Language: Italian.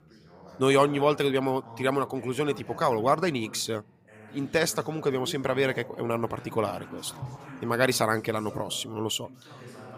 noi ogni volta che dobbiamo, tiriamo una conclusione tipo cavolo, guarda i Knicks, in testa comunque dobbiamo sempre avere che è un anno particolare questo. E magari sarà anche l'anno prossimo, non lo so.